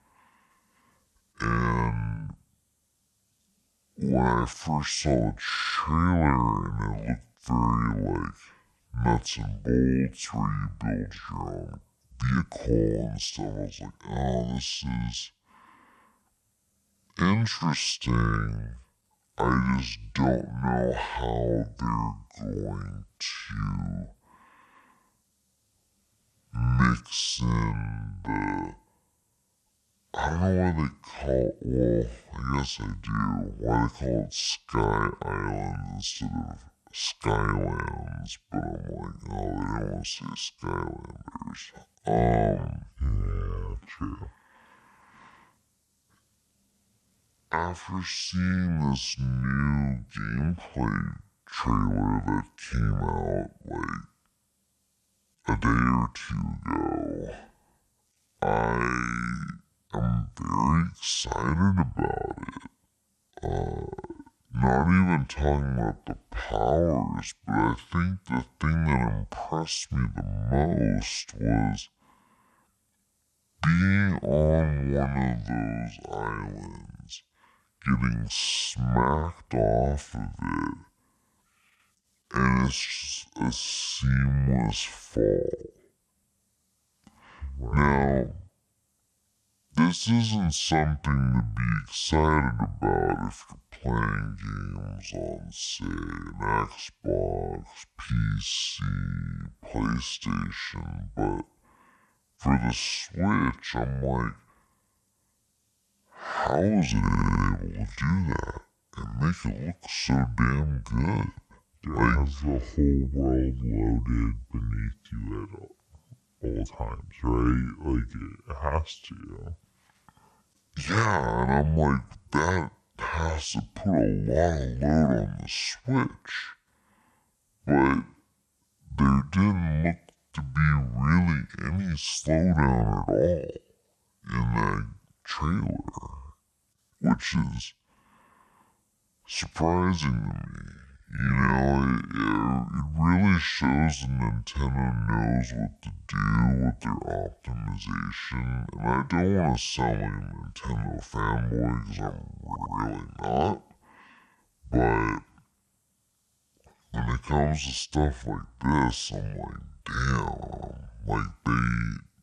and when i first saw the trailer and it looked very like nuts and bolts where you build your own vehicle and stuff I was like oh this is interesting I just don't know how they're going to mix in the I don't know why they call it, well I guess I do why they call it sky islands instead of Skylands but I'm like oh they don't want to say Skylanders um yeah true after seeing this new gameplay trailer that came out like a day or two ago I I'm very excited about it. Uh, not even talking about the powers, but I think the thing that impressed me the most was being on one of those islands, getting smacked off of it, and it's just a seamless fall. Wow. Now, this isn't something to be excited about if you're playing games on, say, an Xbox, PC, PlayStation, but for the Switch, I'm like, how is it able to do that and make it look so damn good? It like, has the whole world loaded beneath you at all times, right? Like, it has to. Yeah. And I'm like, that has to put a lot of load on the Switch. But there didn't look to be really any slowdown at all in that trailer, which is surprising to me. You know, it, it really shows that Nintendo knows what to do with their optimization. And I don't want to sound like a Nintendo fanboy because I'm really not. But. When it comes to stuff like this, I'm like, damn. Like they